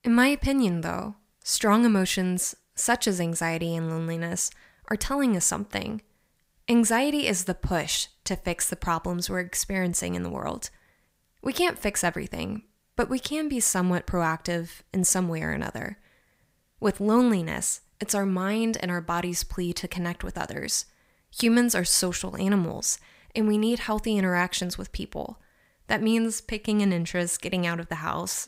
In my opinion, though, strong emotions such as anxiety and loneliness are telling us something. Anxiety is the push to fix the problems we're experiencing in the world. We can't fix everything, but we can be somewhat proactive in some way or another. With loneliness, it's our mind and our body's plea to connect with others. Humans are social animals, and we need healthy interactions with people. That means picking an interest, getting out of the house,